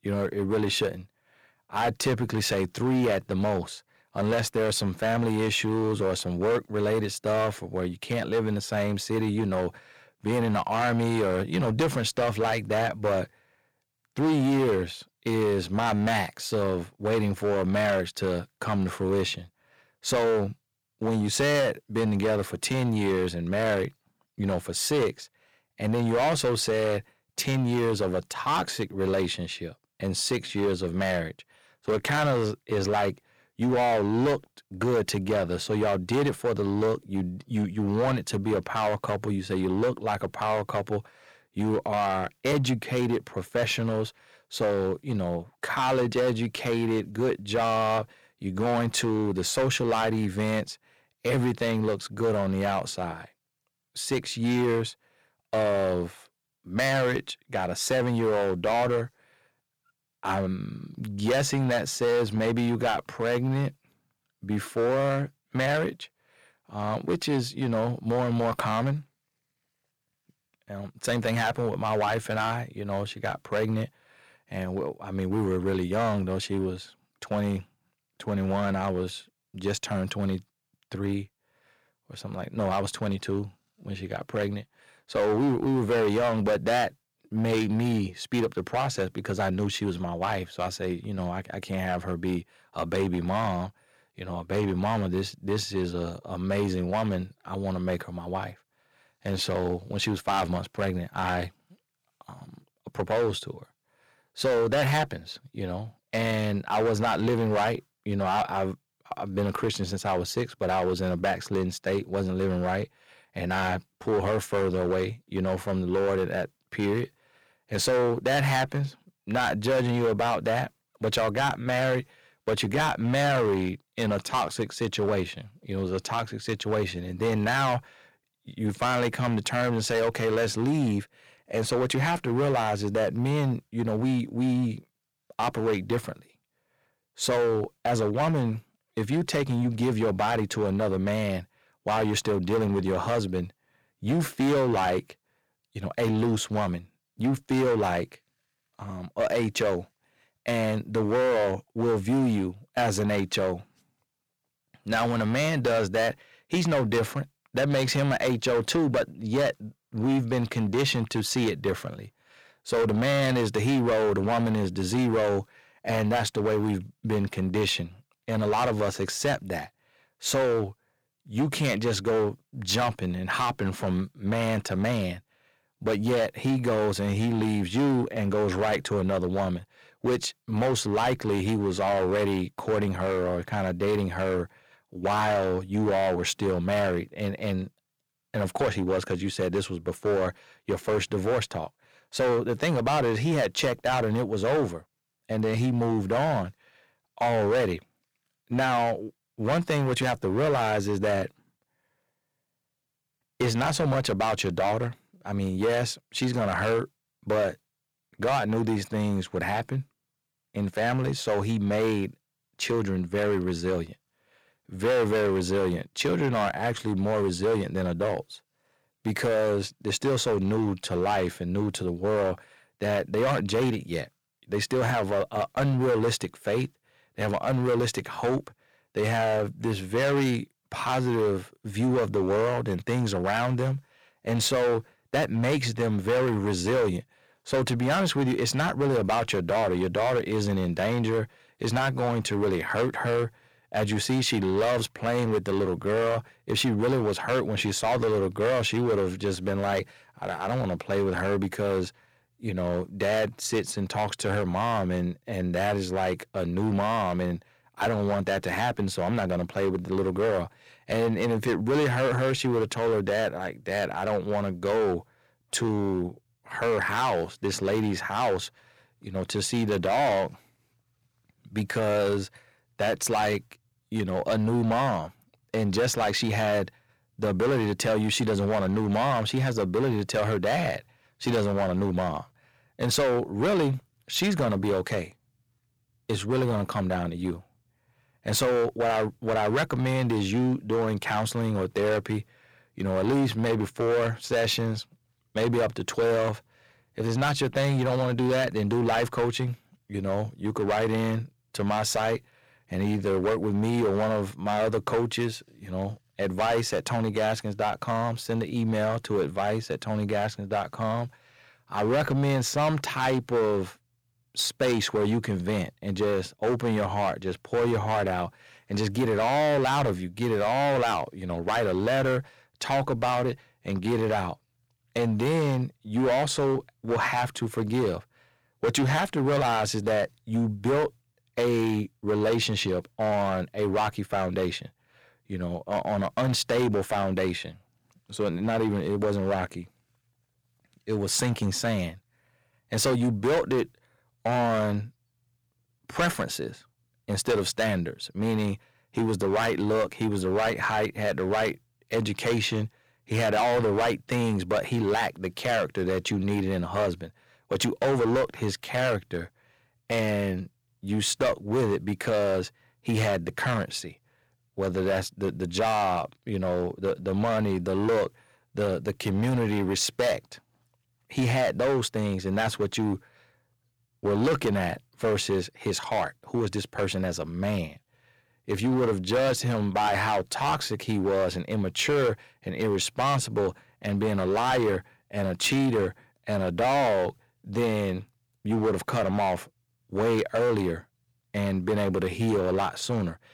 You know, it really shouldn't. I typically say three at the most, unless there are some family issues or some work related stuff or where you can't live in the same city, you know, being in the army or, you know, different stuff like that. But three years is my max of waiting for a marriage to come to fruition so when you said been together for 10 years and married you know for six and then you also said 10 years of a toxic relationship and six years of marriage so it kind of is like you all looked good together so y'all did it for the look you, you you wanted to be a power couple you say you look like a power couple you are educated professionals so, you know, college educated, good job. You're going to the socialite events. Everything looks good on the outside. Six years of marriage, got a seven year old daughter. I'm guessing that says maybe you got pregnant before marriage, uh, which is, you know, more and more common. You know, same thing happened with my wife and I, you know, she got pregnant and we, i mean we were really young though she was 20, 21 i was just turned 23 or something like no i was 22 when she got pregnant so we, we were very young but that made me speed up the process because i knew she was my wife so i say you know i, I can't have her be a baby mom you know a baby mama this this is an amazing woman i want to make her my wife and so when she was five months pregnant i um, proposed to her so that happens, you know. And I was not living right. You know, I, I've, I've been a Christian since I was six, but I was in a backslidden state, wasn't living right. And I pulled her further away, you know, from the Lord at that period. And so that happens, not judging you about that. But y'all got married, but you got married in a toxic situation. You know, it was a toxic situation. And then now you finally come to terms and say, okay, let's leave and so what you have to realize is that men you know we we operate differently so as a woman if you take and you give your body to another man while you're still dealing with your husband you feel like you know a loose woman you feel like um, a ho and the world will view you as an ho now when a man does that he's no different that makes him a ho too but yet we've been conditioned to see it differently so the man is the hero the woman is the zero and that's the way we've been conditioned and a lot of us accept that so you can't just go jumping and hopping from man to man but yet he goes and he leaves you and goes right to another woman which most likely he was already courting her or kind of dating her while you all were still married and and and of course he was because you said this was before your first divorce talk. So the thing about it is, he had checked out and it was over. And then he moved on already. Now, one thing what you have to realize is that it's not so much about your daughter. I mean, yes, she's going to hurt, but God knew these things would happen in families. So he made children very resilient. Very, very resilient. Children are actually more resilient than adults because they're still so new to life and new to the world that they aren't jaded yet. They still have an unrealistic faith, they have an unrealistic hope, they have this very positive view of the world and things around them. And so that makes them very resilient. So, to be honest with you, it's not really about your daughter. Your daughter isn't in danger, it's not going to really hurt her. As you see, she loves playing with the little girl. If she really was hurt when she saw the little girl, she would have just been like, "I don't want to play with her because, you know, dad sits and talks to her mom, and and that is like a new mom, and I don't want that to happen. So I'm not gonna play with the little girl. And and if it really hurt her, she would have told her dad like, "Dad, I don't want to go to her house, this lady's house, you know, to see the dog because that's like." you know a new mom and just like she had the ability to tell you she doesn't want a new mom she has the ability to tell her dad she doesn't want a new mom and so really she's going to be okay it's really going to come down to you and so what I what I recommend is you doing counseling or therapy you know at least maybe 4 sessions maybe up to 12 if it's not your thing you don't want to do that then do life coaching you know you could write in to my site and either work with me or one of my other coaches, you know, advice at TonyGaskins.com. Send an email to advice at TonyGaskins.com. I recommend some type of space where you can vent and just open your heart, just pour your heart out and just get it all out of you. Get it all out. You know, write a letter, talk about it, and get it out. And then you also will have to forgive. What you have to realize is that you built a relationship on a rocky foundation, you know, on an unstable foundation. So, not even, it wasn't rocky. It was sinking sand. And so, you built it on preferences instead of standards, meaning he was the right look, he was the right height, had the right education, he had all the right things, but he lacked the character that you needed in a husband. But you overlooked his character and you stuck with it because he had the currency. Whether that's the, the job, you know, the the money, the look, the the community respect, he had those things and that's what you were looking at versus his heart. Who is this person as a man? If you would have judged him by how toxic he was and immature and irresponsible and being a liar and a cheater and a dog, then you would have cut him off way earlier and been able to heal a lot sooner